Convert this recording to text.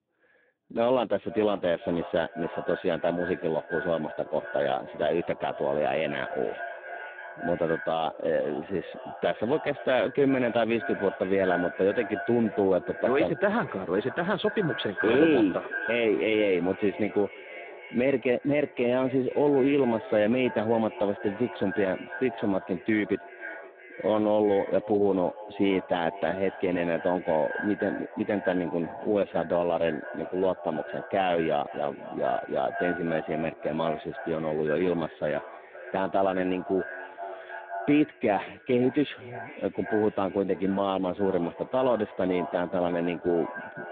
me ollaan tässä tilanteessa, missä, missä tosiaan tämä musiikin loppuu soimasta kohta ja sitä yhtäkään tuolia ei enää ole. Mutta tota, siis tässä voi kestää 10 tai 50 vuotta vielä, mutta jotenkin tuntuu, että tässä... No ei se tähän kaadu, ei se tähän sopimukseen kaadu, ei, mutta... Ei, ei, ei, ei mutta siis niinku merke, merkkejä on siis ollut ilmassa ja meitä huomattavasti fiksumpia, fiksummatkin tyypit, on ollut ja puhunut siitä, että, hetkinen, että onko, miten, miten tämän niin USA-dollarin niin luottamuksen käy ja, ja, ja, ja että ensimmäisiä merkkejä mahdollisesti on ollut jo ilmassa. Ja tämä on tällainen niin kuin pitkä kehitys, kun puhutaan kuitenkin maailman suurimmasta taloudesta, niin tämä on tällainen niin kuin,